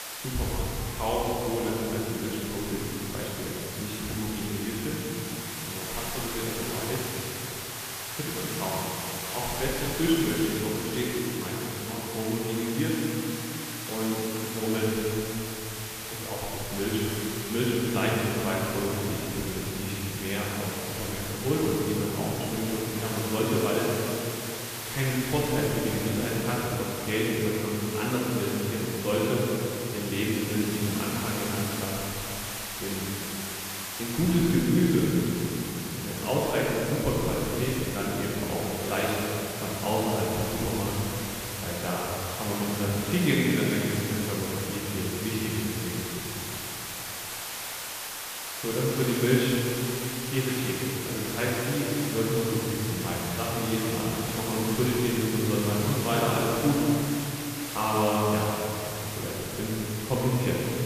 Supermarkt kaum holen. Also Milchprodukte, die zum Beispiel nicht homogenisiert sind. Sondern nur pasteurisiert, also nur erhitzt, findet man kaum. Auch die beste Frischmilch, die dort steht, ist meistens immer homogenisiert. Und somit ist auch das Milch. Milch und Fleisch sind das beides Produkte, die ich persönlich nicht mehr aus Supermärkten hole und die man auch nicht unbedingt dort herholen sollte, weil es keinen Vorteil für die Gesundheit hat und das Geld man wirklich anders investieren sollte in Lebensmittel, die ich am Anfang genannt habe, in in gutes Gemüse, in, in, in, in eine ausreichend super Qualität und dann eben auch in Fleisch von außerhalb vom Supermarkt, weil da kann man mit einer viel geringeren Menge für seinen Körper viel, viel wichtigere Dinge tun. So, das ist so die milch Milchkäsetheke. Also, das heißt, die sollte man so ein bisschen meiden. Sachen wie jedes Mal die Woche mit Frischkäse zum Sonntag und so weiter, alles gut. Aber ja, das ist eher ein bisschen kompliziert.